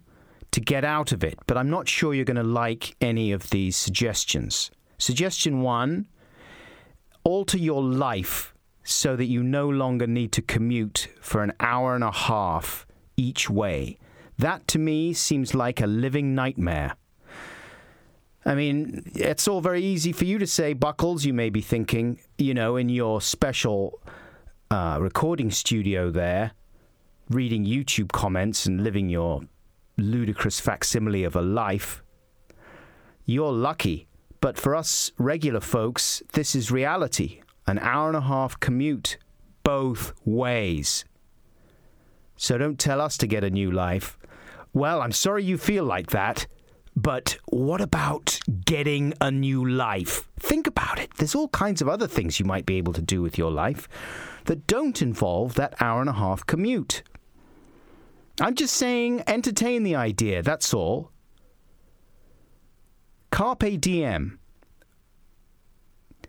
to get out of it, but I'm not sure you're going to like any of these suggestions. Suggestion one alter your life so that you no longer need to commute for an hour and a half each way. That to me seems like a living nightmare. I mean, it's all very easy for you to say, Buckles, you may be thinking, you know, in your special. Uh, recording studio there, reading YouTube comments and living your ludicrous facsimile of a life. You're lucky, but for us regular folks, this is reality. An hour and a half commute, both ways. So don't tell us to get a new life. Well, I'm sorry you feel like that, but what about getting a new life? Think about it. There's all kinds of other things you might be able to do with your life. That don't involve that hour and a half commute. I'm just saying entertain the idea, that's all. Carpe Diem.